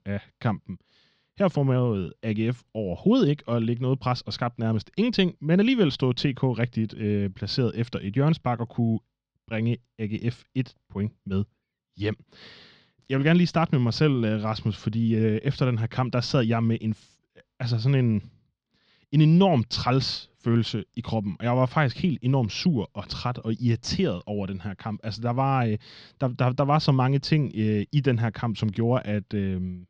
af kampen. Her får man jo AGF overhovedet ikke at lægge noget pres og skabt nærmest ingenting, men alligevel stod TK rigtigt øh, placeret efter et hjørnspak og kunne bringe AGF et point med hjem. Jeg vil gerne lige starte med mig selv, Rasmus, fordi øh, efter den her kamp, der sad jeg med en, altså sådan en, en enorm træls følelse i kroppen, og jeg var faktisk helt enormt sur og træt og irriteret over den her kamp. Altså, der, var, øh, der, der, der var så mange ting øh, i den her kamp, som gjorde, at... Øh,